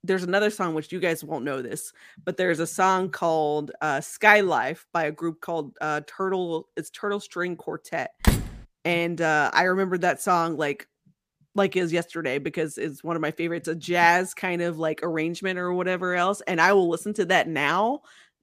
there's another song which you guys won't know this but there's a song called uh sky life by a group called uh turtle it's turtle string quartet and uh i remember that song like like it is yesterday because it's one of my favorites, a jazz kind of like arrangement or whatever else. And I will listen to that now,